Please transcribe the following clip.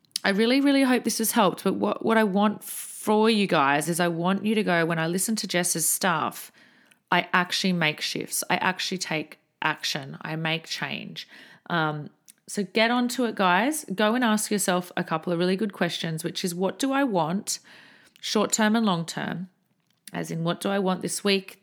i really really hope this has helped but what, what i want f- for you guys is i want you to go when i listen to jess's stuff i actually make shifts i actually take action i make change um, so get on to it guys go and ask yourself a couple of really good questions which is what do i want short term and long term as in what do i want this week